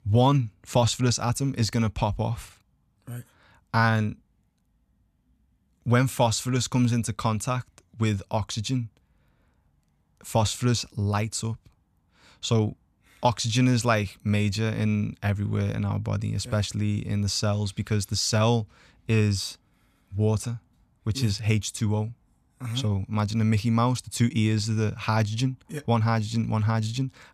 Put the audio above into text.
one phosphorus atom is gonna pop off right and when phosphorus comes into contact with oxygen phosphorus lights up so oxygen is like major in everywhere in our body especially yeah. in the cells because the cell is water, which yeah. is H2O. Uh-huh. So imagine a Mickey Mouse, the two ears are the hydrogen, yeah. one hydrogen, one hydrogen,